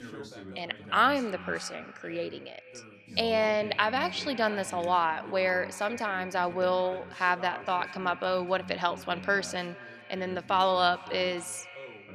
and i'm the person creating it and i've actually done this a lot where sometimes i will have that thought come up oh what if it helps one person and then the follow up is